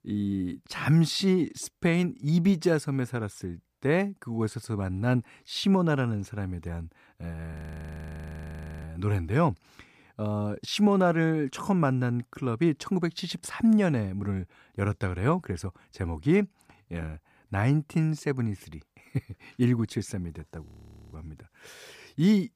잠시 스페인 이비자 섬에 살았을 때 그곳에서 만난 시모나라는 사람에 대한 에, 노래인데요. 어, 시모나를 처음 만난 클럽이 1973년에 문을 열었다 그래요. 그래서 제목이 예, 1973, 1973이 됐다고 합니다. 이